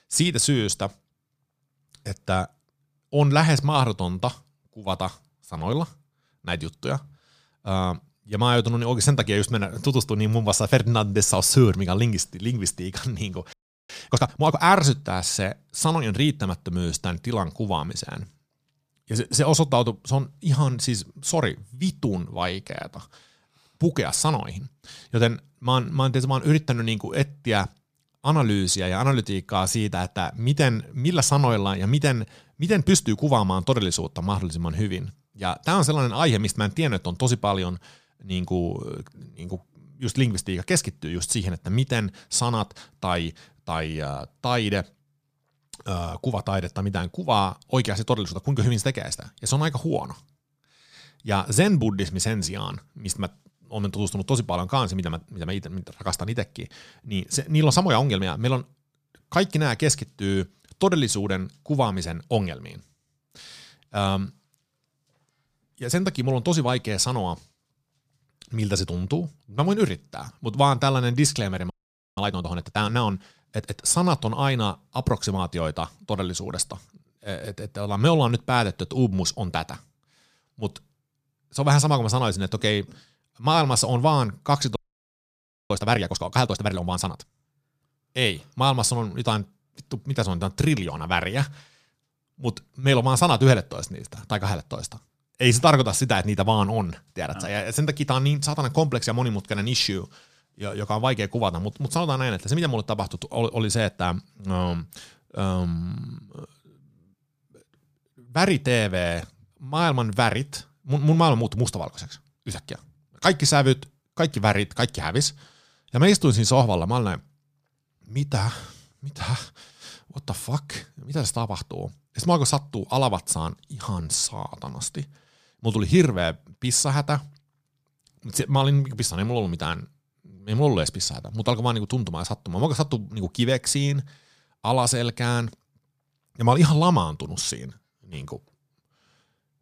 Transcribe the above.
siitä syystä, että on lähes mahdotonta kuvata sanoilla näitä juttuja. Ää, ja mä oon ajatunut, niin oikein sen takia just tutustuin niin muun muassa Ferdinand de Saussure, mikä on lingvisti- lingvistiikan, niin kun, koska mua alkoi ärsyttää se sanojen riittämättömyys tämän tilan kuvaamiseen. Ja se, se osoittautui, se on ihan, siis, sorry, vitun vaikeata pukea sanoihin. Joten mä oon, mä oon yrittänyt niin etsiä analyysiä ja analytiikkaa siitä, että miten, millä sanoilla ja miten, miten pystyy kuvaamaan todellisuutta mahdollisimman hyvin. Ja tämä on sellainen aihe, mistä mä en tiennyt, että on tosi paljon, niin kuin, niin kuin just lingvistiikka keskittyy just siihen, että miten sanat tai, tai taide, kuvataide tai mitään kuvaa oikeasti todellisuutta, kuinka hyvin se tekee sitä. Ja se on aika huono. Ja zen-buddhismi sen sijaan, mistä mä olen tutustunut tosi paljon kanssa, mitä mä, mitä mä ite, mitä itekin, niin se, mitä meitä rakastan itsekin. niin niillä on samoja ongelmia. Meillä on kaikki nämä keskittyy todellisuuden kuvaamisen ongelmiin. Öö, ja sen takia mulla on tosi vaikea sanoa, miltä se tuntuu. Mä voin yrittää, mutta vaan tällainen disclaimer, mä laitoin tuohon, että tää, nää on, et, et sanat on aina aproksimaatioita todellisuudesta. Et, et, me ollaan nyt päätetty, että uubmus on tätä. Mutta se on vähän sama kuin mä sanoisin, että okei maailmassa on vaan 12 väriä, koska 12 värillä on vaan sanat. Ei, maailmassa on jotain, vittu, mitä se on, jotain, triljoona väriä, mutta meillä on vaan sanat 11 niistä, tai 12. Ei se tarkoita sitä, että niitä vaan on, tiedät no. sen takia tämä on niin satana kompleksi ja monimutkainen issue, joka on vaikea kuvata, mutta mut sanotaan näin, että se mitä mulle tapahtui oli, se, että um, um, väri-tv, maailman värit, mun, mun maailma muuttui mustavalkoiseksi ysäkkiä kaikki sävyt, kaikki värit, kaikki hävis. Ja mä istuin siinä sohvalla, mä olin näin, mitä, mitä, what the fuck, mitä se tapahtuu? Ja sitten mä sattuu alavatsaan ihan saatanasti. Mulla tuli hirveä pissahätä, Mut se, mä olin niinku, pissan, ei mulla ollut mitään, ei mulla ollut edes pissahätä, mutta alkoi vaan niinku, tuntumaan ja sattumaan. Mä sattuu sattua niinku, kiveksiin, alaselkään, ja mä olin ihan lamaantunut siinä. Niinku.